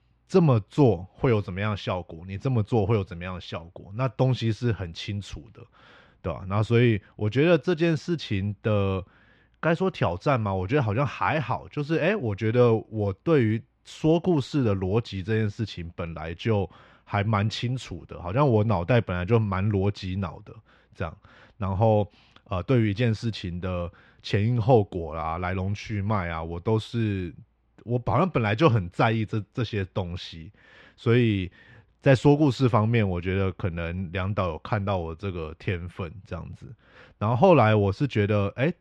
这么做会有怎么样效果？你这么做会有怎么样效果？那东西是很清楚的，对吧、啊？那所以我觉得这件事情的，该说挑战嘛，我觉得好像还好，就是诶，我觉得我对于说故事的逻辑这件事情本来就还蛮清楚的，好像我脑袋本来就蛮逻辑脑的这样。然后呃，对于一件事情的前因后果啦、来龙去脉啊，我都是。我好像本来就很在意这这些东西，所以在说故事方面，我觉得可能梁导有看到我这个天分这样子。然后后来我是觉得，哎